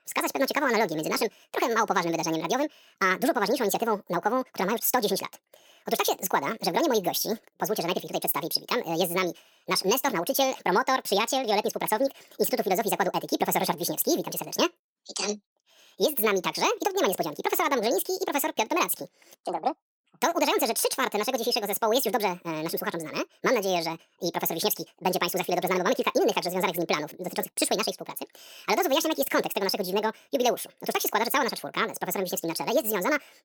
wskazać pewną ciekawą analogię między naszym trochę mało poważnym wydarzeniem radiowym, a dużo poważniejszą inicjatywą naukową, która ma już 110 lat. Otóż tak się składa, że w gronie moich gości, pozwólcie, że najpierw ich tutaj przedstawię i przywitam, jest z nami nasz nestor, nauczyciel, promotor, przyjaciel, wieloletni współpracownik Instytutu Filozofii i Zakładu Etyki, profesor Ryszard Wiśniewski. Witam cię serdecznie. Witam. Jest z nami także, i to nie ma niespodzianki, profesor Adam Grzeliński i profesor Piotr Tomeracki. Dzień dobry. To uderzające, że trzy czwarte naszego dzisiejszego zespołu jest już dobrze y, naszym słuchaczom znane. Mam nadzieję, że. I profesor Wiśniewski będzie Państwu za chwilę dobrze znany, bo mamy kilka innych także związanych z nim planów dotyczących przyszłej naszej współpracy. Ale od razu wyjaśniam, jaki jest kontekst tego naszego dziwnego jubileuszu. Otóż tak się składa, że cała nasza czwórka z profesorem Wiśniewskim na czele jest związana,